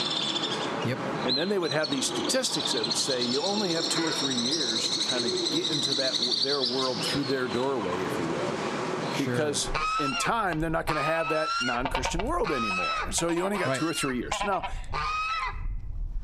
Yep. And then they would have these statistics that would say you only have two or three years to kind of get into that their world through their doorway, if you will, sure. because in time they're not going to have that non-Christian world anymore. And so you only got right. two or three years. Now,